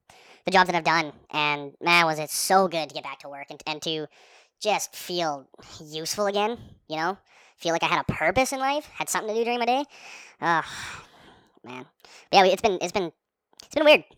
the jobs that i've done and man was it so good to get back to work and, and to just feel useful again you know feel like i had a purpose in life had something to do during my day uh, Man, but yeah, we, it's been it's been it's been weird.